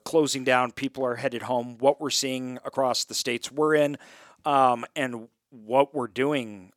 closing down, people are headed home, what we're seeing across the states we're in. Um, and what we're doing